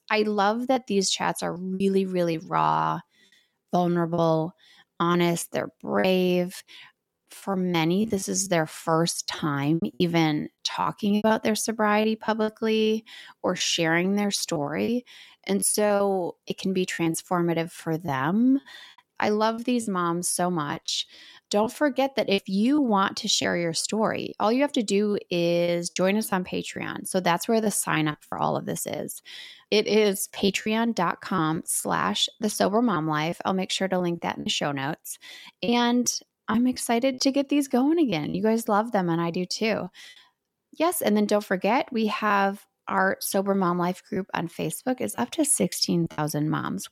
I love that these chats are really, really raw, vulnerable, honest. They're brave. For many, this is their first time even talking about their sobriety publicly or sharing their story. And so it can be transformative for them. I love these moms so much. Don't forget that if you want to share your story, all you have to do is join us on Patreon. So that's where the sign up for all of this is. It is patreon.com slash the sober mom life. I'll make sure to link that in the show notes. And I'm excited to get these going again. You guys love them and I do too. Yes. And then don't forget we have our sober mom life group on Facebook is up to 16,000 moms.